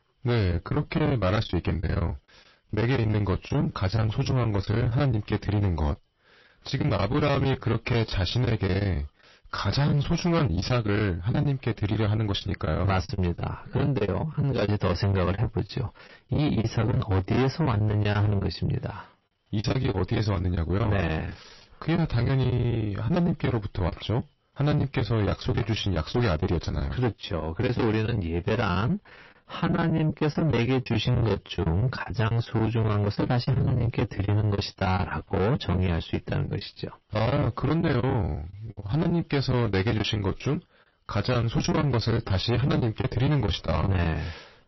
네, 그렇게 말할 수 있겠네요. 내게 네 있는 것중 가장 소중한 것을 하나님께 드리는 것 지금 아브라함이 그렇게 자신에게 가장 소중한 이삭을 하나님께 드리려 하는 것이니까요. 맞습니다. 그런데요, 한 가지 더 생각을 해보죠. 이 이삭은 어디에서 왔느냐 하는 것입니다. 이삭이 어디에서 왔느냐고요? 네. 그야 당연히 하나님께로부터 왔죠. 하나님께서 약속해 주신 약속의 아들이었잖아요. 그렇죠. 그래서 우리는 예배란, 하나님께서 내게 주신 것중 가장 소중한 것을 다시 하나님께 드리는 것이다 라고 정의할 수 있다는 것이죠. 아, 그렇네요. 하나님께서 내게 주신 것중 가장 소중한 것을 다시 하나님께 드리는 것이다. 네.